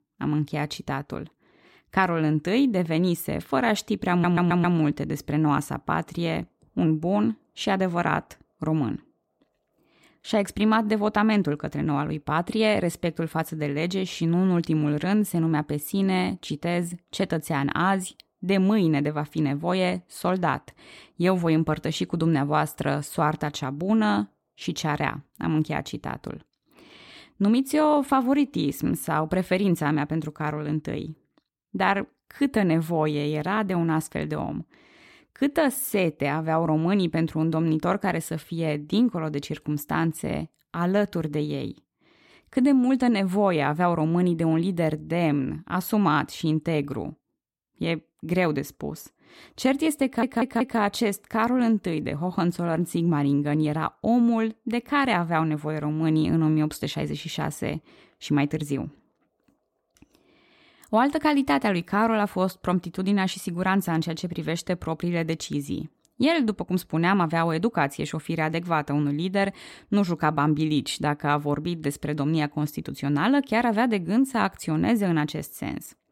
Am încheiat citatul. Carol I devenise, fără a ști prea multe despre noua sa patrie, un bun și adevărat român. Și-a exprimat devotamentul către noua lui patrie, respectul față de lege și, nu în ultimul rând, se numea pe sine, citez, cetățean azi, de mâine de va fi nevoie, soldat. Eu voi împărtăși cu dumneavoastră soarta cea bună și cea rea. Am încheiat citatul. Numiți-o favoritism sau preferința mea pentru Carol I. Dar, câtă nevoie era de un astfel de om. Câtă sete aveau românii pentru un domnitor care să fie, dincolo de circumstanțe, alături de ei. Cât de multă nevoie aveau românii de un lider demn, asumat și integru. E greu de spus. Cert este că acest carul I de Hohenzollern Sigmaringen era omul de care aveau nevoie românii în 1866 și mai târziu. O altă calitate a lui Carol a fost promptitudinea și siguranța în ceea ce privește propriile decizii. El, după cum spuneam, avea o educație și o fire adecvată unui lider, nu juca bambilici. Dacă a vorbit despre domnia constituțională, chiar avea de gând să acționeze în acest sens.